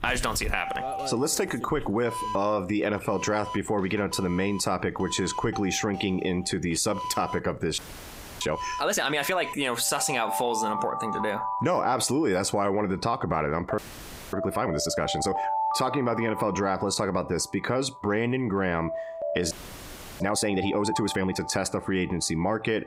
I just don't see it happening. So let's take a quick whiff of the NFL draft before we get on to the main topic, which is quickly shrinking into the subtopic of this show. Uh, listen, I mean, I feel like, you know, sussing out foals is an important thing to do. No, absolutely. That's why I wanted to talk about it. I'm perfectly fine with this discussion. So talking about the NFL draft, let's talk about this because Brandon Graham. Is now saying that he owes it to his family to test the free agency market.